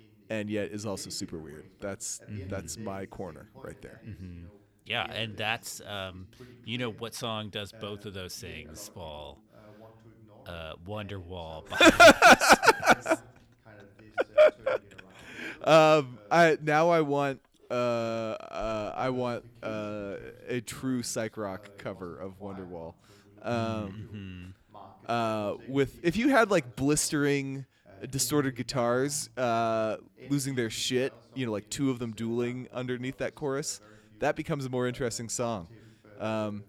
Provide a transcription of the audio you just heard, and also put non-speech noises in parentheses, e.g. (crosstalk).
and yet is also super weird. That's mm-hmm. that's my corner right there. Mm-hmm. Yeah, and that's um, you know what song does both of those things, fall? Uh Wonderwall (laughs) the- (laughs) (laughs) um, I now I want uh, uh I want uh a true psych rock cover of Wonderwall. Um mm-hmm. uh, with if you had like blistering distorted guitars uh losing their shit you know like two of them dueling underneath that chorus that becomes a more interesting song um